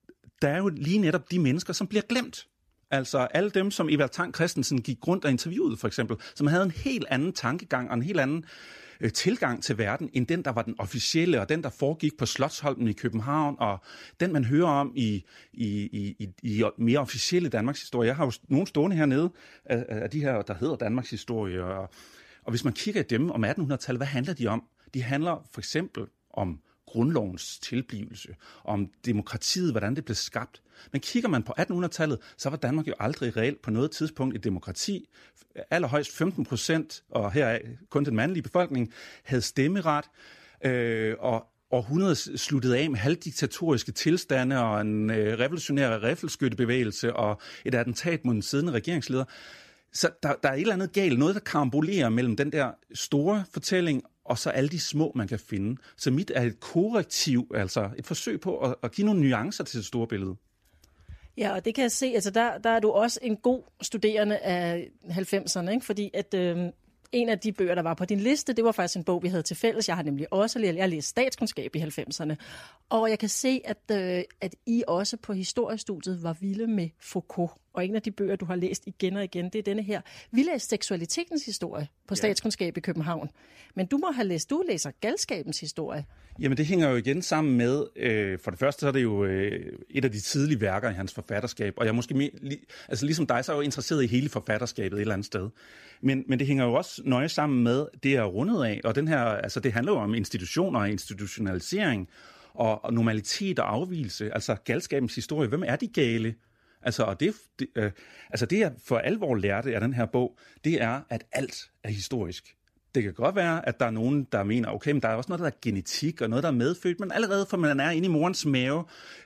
Der er jo lige netop de mennesker, som bliver glemt. Altså alle dem, som i Tang Christensen Kristensen gik rundt og interviewede for eksempel, som havde en helt anden tankegang og en helt anden tilgang til verden end den, der var den officielle, og den, der foregik på slotsholmen i København, og den, man hører om i, i, i, i mere officielle Danmarkshistorie. Jeg har jo nogle stående hernede af de her, der hedder Danmarkshistorier. Og, og hvis man kigger i dem om 1800-tallet, hvad handler de om? De handler for eksempel om. Grundlovens tilblivelse, om demokratiet, hvordan det blev skabt. Men kigger man på 1800-tallet, så var Danmark jo aldrig reelt på noget tidspunkt i demokrati. Allerhøjst 15 procent, og her kun den mandlige befolkning, havde stemmeret. Øh, og århundredet sluttede af med halvdiktatoriske tilstande, og en øh, revolutionær riffelskyttebevægelse, og et attentat mod den siddende regeringsleder. Så der, der er et eller andet galt, noget der karambolerer mellem den der store fortælling, og så alle de små, man kan finde. Så mit er et korrektiv, altså et forsøg på at give nogle nuancer til det store billede. Ja, og det kan jeg se, altså der, der er du også en god studerende af 90'erne, ikke? fordi at, øh, en af de bøger, der var på din liste, det var faktisk en bog, vi havde til fælles. Jeg har nemlig også læ- jeg har læst statskundskab i 90'erne. Og jeg kan se, at, øh, at I også på historiestudiet var vilde med Foucault. Og en af de bøger, du har læst igen og igen, det er denne her. Vi læste seksualitetens historie på statskundskab ja. i København. Men du må have læst, du læser galskabens historie. Jamen det hænger jo igen sammen med, øh, for det første så er det jo øh, et af de tidlige værker i hans forfatterskab. Og jeg er måske mere, altså, ligesom dig så er jeg jo interesseret i hele forfatterskabet et eller andet sted. Men, men det hænger jo også nøje sammen med det jeg er rundet af. Og den her, altså, det handler jo om institutioner og institutionalisering og normalitet og afvielse. Altså galskabens historie. Hvem er de gale? Altså, og det, det, øh, altså det, jeg for alvor lærte af den her bog, det er, at alt er historisk. Det kan godt være, at der er nogen, der mener, okay, men der er også noget, der er genetik og noget, der er medfødt. Men allerede, for man er inde i morens mave,